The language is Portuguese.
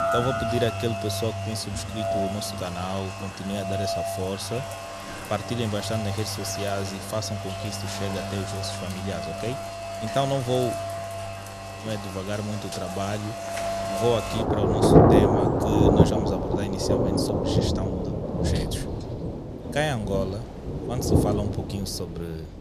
Então vou pedir àquele pessoal que tem subscrito o nosso canal, continue a dar essa força. Partilhem bastante nas redes sociais e façam com que isto chegue até os vossos familiares, ok? Então não vou. Não é devagar muito o trabalho. E vou aqui para o nosso tema que nós vamos abordar inicialmente sobre gestão de projetos. Cá em Angola, quando se fala um pouquinho sobre